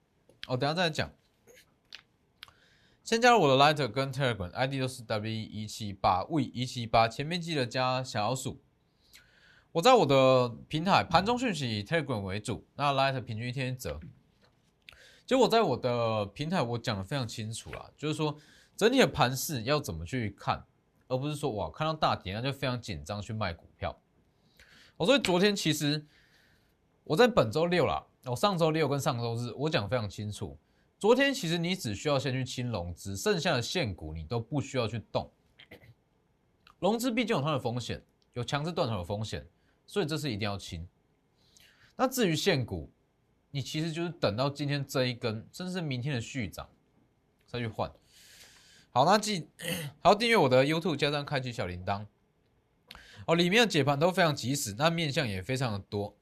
、哦、等一下再讲。先加入我的 Light e r 跟 Telegram，ID 都是 W 一七八 w 一七八，前面记得加小数。我在我的平台盘中讯息以 Telegram 为主，那 Light e r 平均一天一折。结果在我的平台，我讲的非常清楚啊，就是说整体的盘势要怎么去看，而不是说哇看到大跌那就非常紧张去卖股票。所以昨天其实我在本周六啦，我上周六跟上周日我讲非常清楚。昨天其实你只需要先去清融资，只剩下的线股，你都不需要去动。融资毕竟有它的风险，有强制断头的风险，所以这是一定要清。那至于现股，你其实就是等到今天这一根，甚至是明天的续涨，再去换。好，那记好订阅我的 YouTube，加上开启小铃铛。哦，里面的解盘都非常及时，那面相也非常的多